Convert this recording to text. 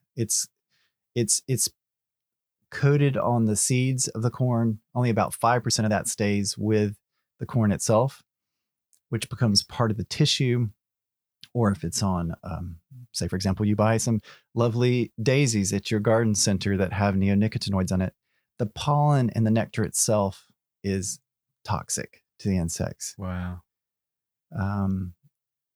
it's it's it's coated on the seeds of the corn only about 5 percent of that stays with the corn itself which becomes part of the tissue or if it's on um, say for example you buy some lovely daisies at your garden center that have neonicotinoids on it the pollen and the nectar itself is toxic to the insects wow um,